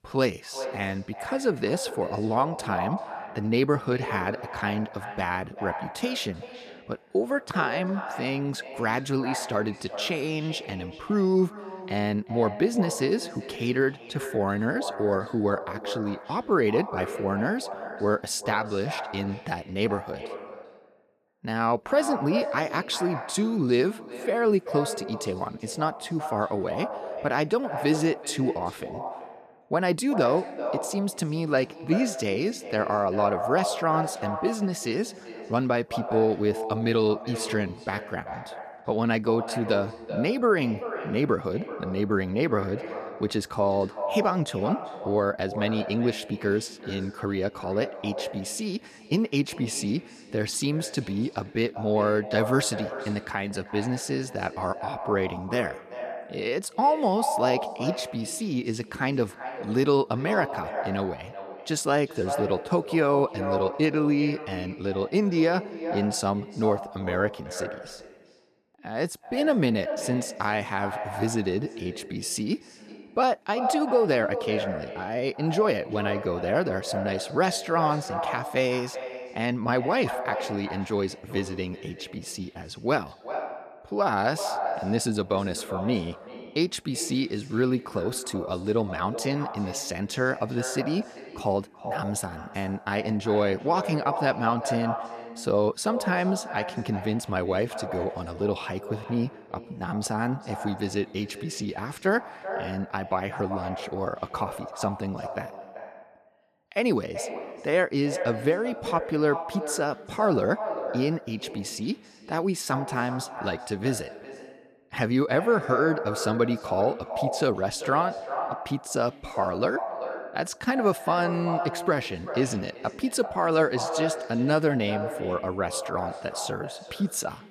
place, and because of this, for a long time, the neighborhood had a kind of bad reputation. But over time, things gradually started to change and improve. And more businesses who catered to foreigners or who were actually operated by foreigners were established in that neighborhood. Now, presently, I actually do live fairly close to Itaewon. It's not too far away, but I don't visit too often. When I do, though, it seems to me like these days there are a lot of restaurants and businesses run by people with a Middle Eastern background. But when I go to the neighboring neighborhood the neighboring neighborhood which is called hebangchon or as many english speakers in korea call it hbc in hbc there seems to be a bit more diversity in the kinds of businesses that are operating there it's almost like hbc is a kind of little america in a way just like there's little tokyo and little italy and little india in some north american cities it's been a minute since I have visited HBC, but I do go there occasionally. I enjoy it when I go there. There are some nice restaurants and cafes, and my wife actually enjoys visiting HBC as well. Plus, and this is a bonus for me, HBC is really close to a little mountain in the center of the city called Namsan, and I enjoy walking up that mountain. So, sometimes I can convince my wife to go on a little hike with me up Namsan if we visit HBC after, and I buy her lunch or a coffee, something like that. Anyways, there is a very popular pizza parlor in HBC that we sometimes like to visit. Have you ever heard of somebody call a pizza restaurant a pizza parlor? That's kind of a fun expression, isn't it? A pizza parlor is just another name for a restaurant that serves pizza.